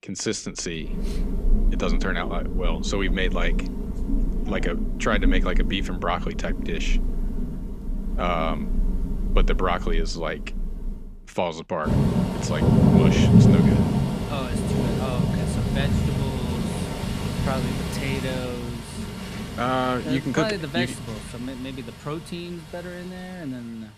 consistency. It doesn't turn out like well, so we've made like, like a tried to make like a beef and broccoli type dish. Um, but the broccoli is like, falls apart. It's like mush. It's no good. Oh, it's too bad. Oh, okay. so vegetables, probably potatoes. Uh, you uh, can probably cook the vegetables. You, so maybe the protein's better in there, and then the well,